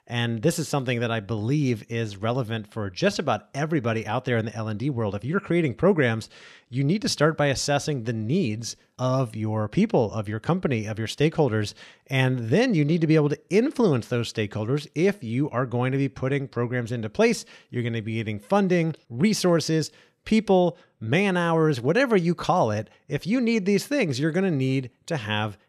and this is something that i believe is relevant for just about everybody out there in the L&D world if you're creating programs you need to start by assessing the needs of your people of your company of your stakeholders and then you need to be able to influence those stakeholders if you are going to be putting programs into place you're going to be getting funding resources People, man hours, whatever you call it, if you need these things, you're gonna need to have